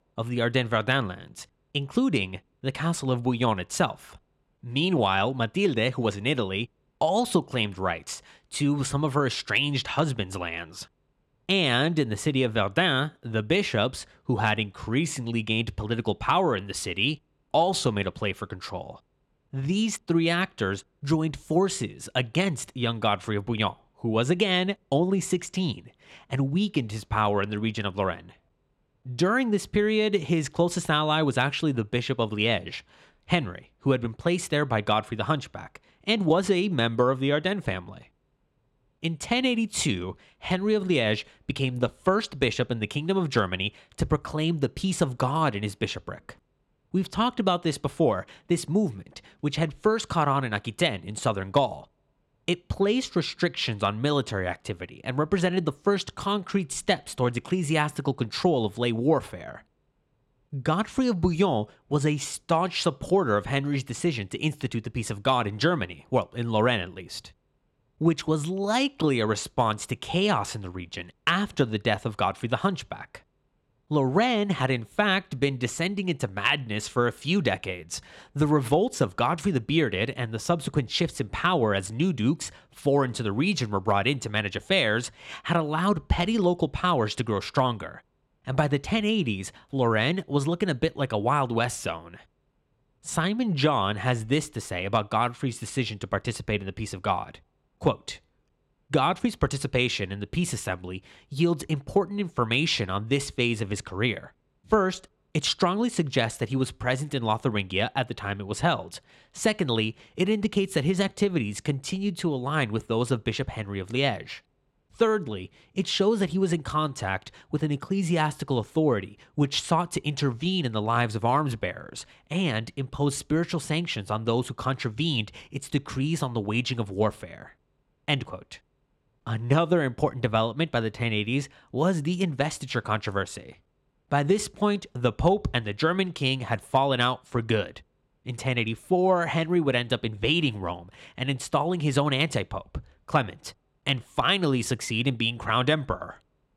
of the ardennes verdun lands including the castle of bouillon itself meanwhile matilde who was in italy also claimed rights to some of her estranged husband's lands and in the city of verdun the bishops who had increasingly gained political power in the city also made a play for control these three actors joined forces against young godfrey of bouillon who was again only 16, and weakened his power in the region of Lorraine. During this period, his closest ally was actually the Bishop of Liège, Henry, who had been placed there by Godfrey the Hunchback, and was a member of the Ardennes family. In 1082, Henry of Liège became the first bishop in the Kingdom of Germany to proclaim the peace of God in his bishopric. We've talked about this before, this movement, which had first caught on in Aquitaine in southern Gaul. It placed restrictions on military activity and represented the first concrete steps towards ecclesiastical control of lay warfare. Godfrey of Bouillon was a staunch supporter of Henry's decision to institute the Peace of God in Germany, well, in Lorraine at least, which was likely a response to chaos in the region after the death of Godfrey the Hunchback. Lorraine had, in fact, been descending into madness for a few decades. The revolts of Godfrey the Bearded and the subsequent shifts in power as new dukes, foreign to the region, were brought in to manage affairs, had allowed petty local powers to grow stronger. And by the 1080s, Lorraine was looking a bit like a Wild West zone. Simon John has this to say about Godfrey's decision to participate in the Peace of God. Quote, Godfrey's participation in the Peace Assembly yields important information on this phase of his career. First, it strongly suggests that he was present in Lotharingia at the time it was held. Secondly, it indicates that his activities continued to align with those of Bishop Henry of Liège. Thirdly, it shows that he was in contact with an ecclesiastical authority which sought to intervene in the lives of arms bearers and impose spiritual sanctions on those who contravened its decrees on the waging of warfare. End quote. Another important development by the 1080s was the investiture controversy. By this point, the Pope and the German king had fallen out for good. In 1084, Henry would end up invading Rome and installing his own anti-Pope, Clement, and finally succeed in being crowned emperor.